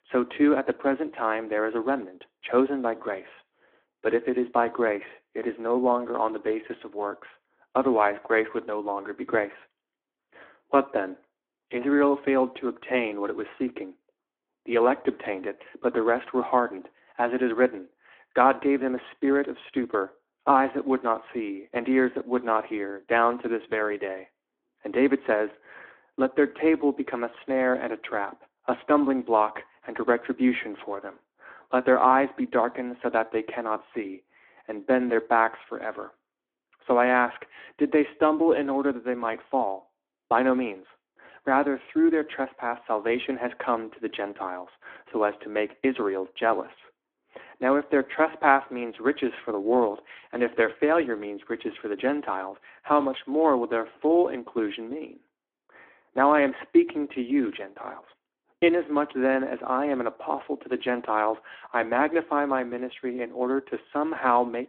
So too, at the present time, there is a remnant chosen by grace. But if it is by grace, it is no longer on the basis of works, otherwise, grace would no longer be grace. What then? Israel failed to obtain what it was seeking. The elect obtained it, but the rest were hardened, as it is written God gave them a spirit of stupor, eyes that would not see, and ears that would not hear, down to this very day. And David says, Let their table become a snare and a trap, a stumbling block and a retribution for them. Let their eyes be darkened so that they cannot see, and bend their backs forever. So I ask, Did they stumble in order that they might fall? By no means. Rather, through their trespass, salvation has come to the Gentiles, so as to make Israel jealous. Now, if their trespass means riches for the world, and if their failure means riches for the Gentiles, how much more will their full inclusion mean? Now I am speaking to you, Gentiles. Inasmuch then as I am an apostle to the Gentiles, I magnify my ministry in order to somehow